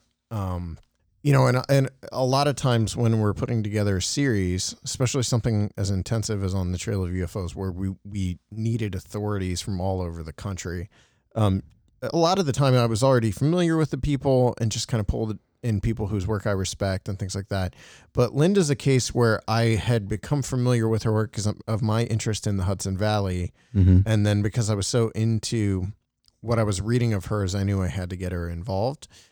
um. You know, and, and a lot of times when we're putting together a series, especially something as intensive as on the trail of UFOs, where we, we needed authorities from all over the country, um, a lot of the time I was already familiar with the people and just kind of pulled in people whose work I respect and things like that. But Linda's a case where I had become familiar with her work because of my interest in the Hudson Valley. Mm-hmm. And then because I was so into what I was reading of hers, I knew I had to get her involved